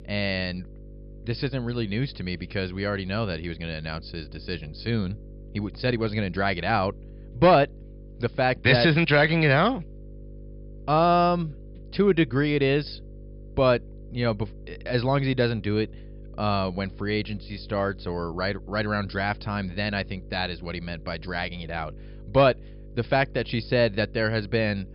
and this isn't really news to me because we already know that he was going to announce his decision soon. He w- said he wasn't going to drag it out. But the fact this that- isn't dragging it out. Um to a degree it is but you know as long as he doesn't do it uh when free agency starts or right right around draft time then I think that is what he meant by dragging it out but the fact that she said that there has been